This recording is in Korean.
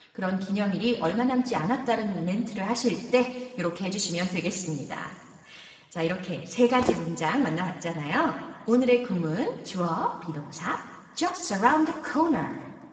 그런 기념일이 얼마 남지 않았다는 멘트를 하실 때, 이렇게 해주시면 되겠습니다. 자, 이렇게 세 가지 문장 만나봤잖아요. 오늘의 구문, 주어, 비동사, just around the corner.